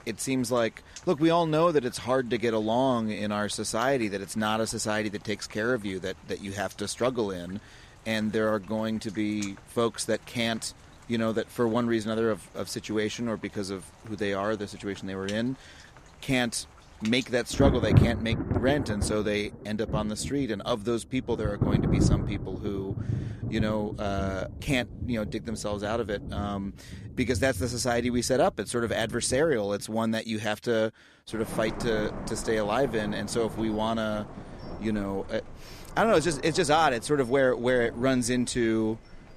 it seems like look, we all know that it's hard to get along in our society, that it's not a society that takes care of you, that that you have to struggle in and there are going to be folks that can't, you know, that for one reason or other of, of situation or because of who they are, the situation they were in, can't make that struggle. they can't make rent and so they end up on the street. and of those people, there are going to be some people who, you know, uh, can't, you know, dig themselves out of it um, because that's the society we set up. it's sort of adversarial. it's one that you have to sort of fight to, to stay alive in. and so if we want to, you know, uh, I don't know. It's just it's just odd. It's sort of where, where it runs into